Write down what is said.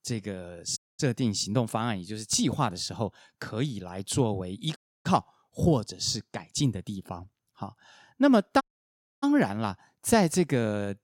这个设定行动方案，也就是计划的时候，可以来作为依靠或者是改进的地方。好，那么当然啦，在这个。